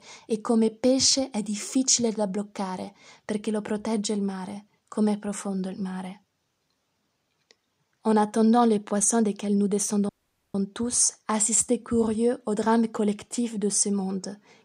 e come pesce è difficile da bloccare, perché lo protegge il mare. Comme est profonde le mare. En attendant les poissons desquels nous descendons tous, assistaient curieux au drame collectif de ce monde